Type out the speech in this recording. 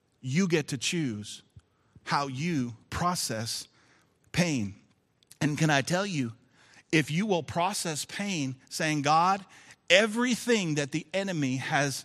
you get to choose how you process Pain. And can I tell you, if you will process pain saying, God, everything that the enemy has